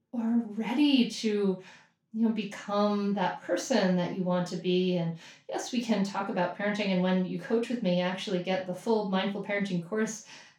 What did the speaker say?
are ready to, you know, become that person that you want to be. And yes, we can talk about parenting. And when you coach with me, you actually get the full mindful parenting course